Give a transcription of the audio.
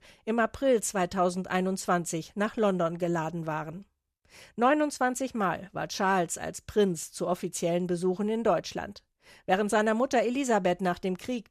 im April 2021 nach London geladen waren. 29 Mal war Charles als Prinz zu offiziellen Besuchen in Deutschland. Während seiner Mutter Elisabeth nach dem Krieg